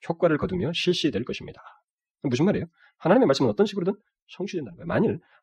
효과를 거두며 실시될 것입니다. 무슨 말이에요? 하나님의 말씀은 어떤 식으로든 성취 된다는 거예요. 만일